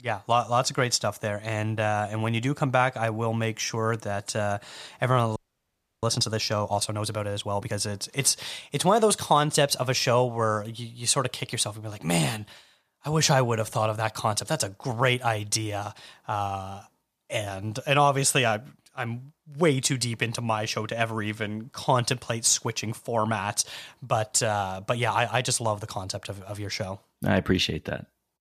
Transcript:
yeah. Lots of great stuff there. And, uh, and when you do come back, I will make sure that, uh, everyone that listens to this show also knows about it as well, because it's, it's, it's one of those concepts of a show where you, you sort of kick yourself and be like, man, I wish I would have thought of that concept. That's a great idea. Uh, and, and obviously I, I'm way too deep into my show to ever even contemplate switching formats, but, uh, but yeah, I, I just love the concept of, of your show. I appreciate that.